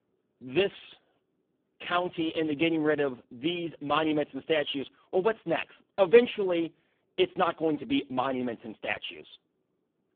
this county into getting rid of these monuments and statues. Well, what's next? Eventually, it's not going to be monuments and statues.